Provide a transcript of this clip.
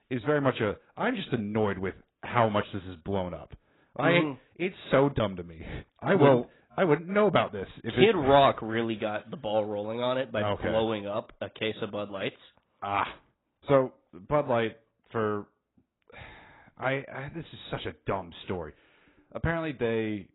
is very much a. I'm just annoyed with how much this is blown up. I. Mean, it's so dumb to me. I will. I wouldn't know about this. if Kid it, Rock uh, really got the ball rolling on it by okay. blowing up a case of Bud Lights. Ah, so Bud Light for I, I. This is such a dumb story. Apparently, they